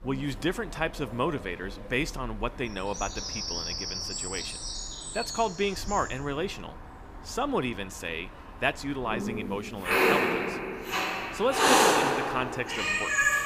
will use different types of motivators based on what they know about the people in a given situation. That's called being smart and relational. Some would even say that's utilizing emotional intelligence. So let's put this into the context of work,